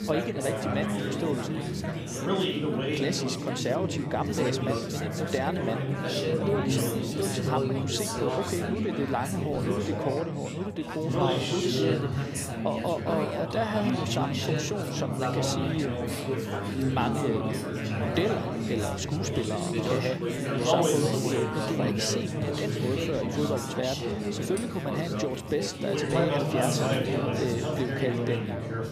og ikke en rigtig mand i forståelsen en en, en klassisk konservativ gammeldags mand men en moderne mand og det var, ligesom, det var ligesom ham, man kunne se på. Okay, nu det er det lange hår, nu det er det det korte hår, nu det er det nu det nu er det det og det. Og, og, og, og der havde han jo samme funktion, som man kan sige, øhm, mange øh, modeller eller skuespillere kan have på samme måde. Øh, men det var ikke set på den måde før i fodboldens verden. Selvfølgelig kunne man have en George Best, der er tilbage i 70'erne, øh, blev kaldt den